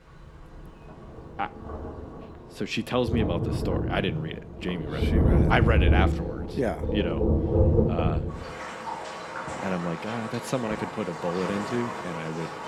So she tells me about this story. I didn't read it. Jamie oh, read it. She read it. I read it afterwards. Yeah. You know, uh, and I'm like, ah, that's someone I could put a bullet into, and I would